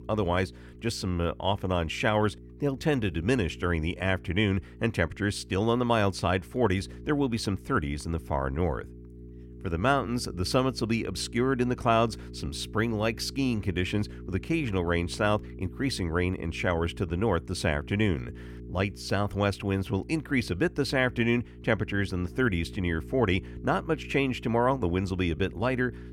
otherwise, just some uh, off and on showers. They'll tend to diminish during the afternoon, and temperatures still on the mild side, 40s. There will be some 30s in the far north. For the mountains, the summits will be obscured in the clouds, some spring like skiing conditions with occasional rain south, increasing rain and showers to the north this afternoon. Light southwest winds will increase a bit this afternoon, temperatures in the 30s to near 40. Not much change tomorrow, the winds will be a bit lighter,